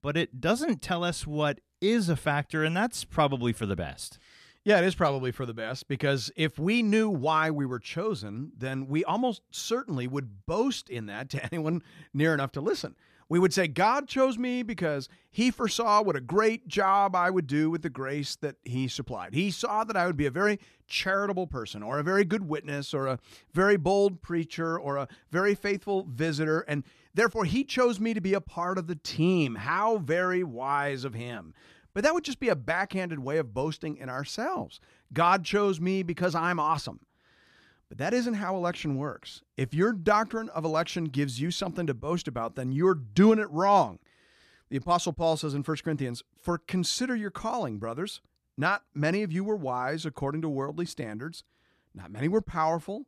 but it doesn't tell us what is a factor, and that's probably for the best. Yeah, it is probably for the best because if we knew why we were chosen, then we almost certainly would boast in that to anyone near enough to listen. We would say, God chose me because he foresaw what a great job I would do with the grace that he supplied. He saw that I would be a very charitable person, or a very good witness, or a very bold preacher, or a very faithful visitor. And therefore, he chose me to be a part of the team. How very wise of him. But that would just be a backhanded way of boasting in ourselves. God chose me because I'm awesome. But that isn't how election works. If your doctrine of election gives you something to boast about, then you're doing it wrong. The Apostle Paul says in 1 Corinthians, For consider your calling, brothers. Not many of you were wise according to worldly standards, not many were powerful,